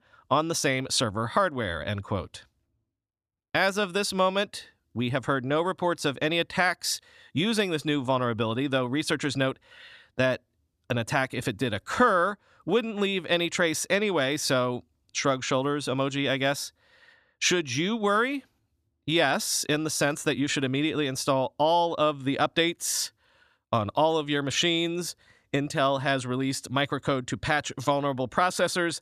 on the same server hardware end quote as of this moment we have heard no reports of any attacks using this new vulnerability, though researchers note that an attack, if it did occur, wouldn't leave any trace anyway. So shrug shoulders, emoji, I guess. Should you worry? Yes, in the sense that you should immediately install all of the updates on all of your machines. Intel has released microcode to patch vulnerable processors,